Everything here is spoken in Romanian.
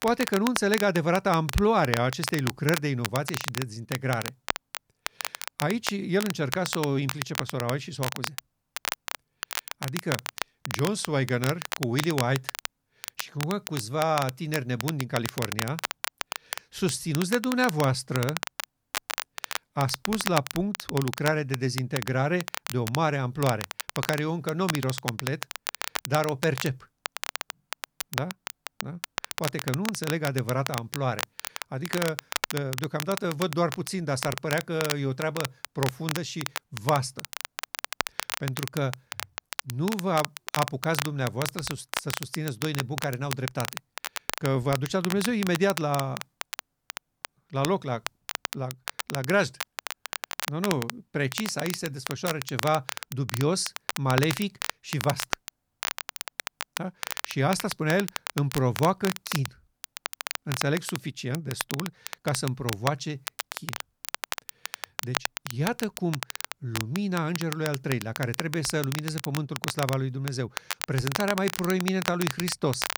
Poate că nu înțeleg adevărata amploare a acestei lucrări de inovație și de dezintegrare. Aici el încerca să o implice pe sora și să o acuze. Adică John Swigener cu Willie White și cu câțiva tineri nebuni din California, susținut de dumneavoastră, a spus la punct o lucrare de dezintegrare de o mare amploare, pe care eu încă nu miros complet, dar o percep. Da? da? Poate că nu înțeleg adevărata amploare. Adică, deocamdată, văd doar puțin, dar s-ar părea că e o treabă profundă și vastă. Pentru că nu vă apucați dumneavoastră să, să susțineți doi nebuni care n-au dreptate. Că vă aducea Dumnezeu imediat la, la loc, la, la, la grajd. Nu, nu. Precis, aici se desfășoară ceva dubios, malefic și vast. Da? Și asta spune el: Îmi provoacă chin. Înțeleg suficient, destul, ca să îmi provoace chin. Deci, iată cum. Lumina Îngerului al iii la care trebuie să lumineze pământul cu slava lui Dumnezeu, prezentarea mai proeminentă a lui Hristos